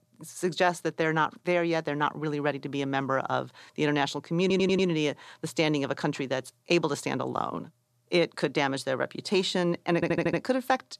suggests that they're not there yet. They're not really ready to be a member of the international community, the standing of a country that's able to stand alone. It could damage their reputation and it could affect